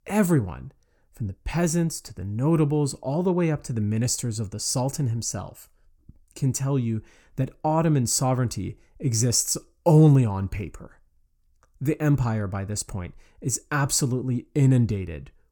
everyone, from the peasants to the notables, all the way up to the ministers of the Sultan himself, can tell you that Ottoman sovereignty exists only on paper. The empire, by this point, is absolutely inundated